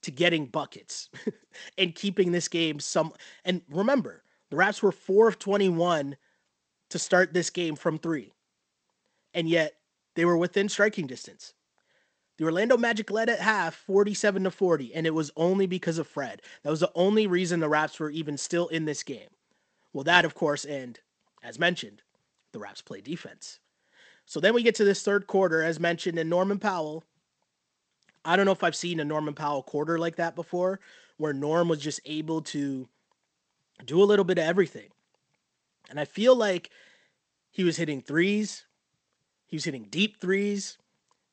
to getting buckets and keeping this game some. And remember, the Raps were four of 21 to start this game from three. And yet they were within striking distance. The Orlando Magic led at half 47 to 40. And it was only because of Fred. That was the only reason the Raps were even still in this game. Well, that, of course, and as mentioned, the Raps play defense. So then we get to this third quarter, as mentioned in Norman Powell. I don't know if I've seen a Norman Powell quarter like that before, where Norm was just able to do a little bit of everything. And I feel like he was hitting threes, he was hitting deep threes,